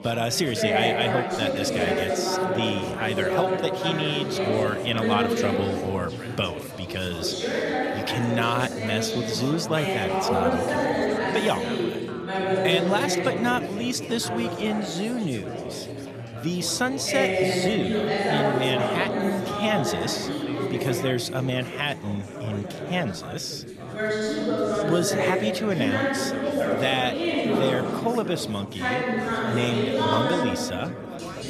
But uh, seriously, I, I hope that this guy gets the either help that he needs or in a lot of trouble or both because you cannot mess with zoos like that. It's not okay. But y'all know that. And last but not least this week in zoo news, the Sunset Zoo in Manhattan, Kansas, because there's a Manhattan in Kansas, was happy to announce that. Their colobus monkey named Mangalisa